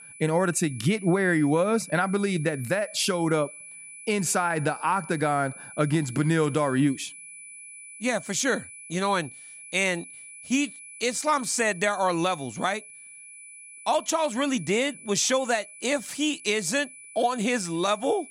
In order to get where he was, and I believe that that showed up inside the octagon against Benil Dariush. Yeah, for sure. You know, and and he Islam said there are levels, right? All Charles really did was show that if he isn't on his level,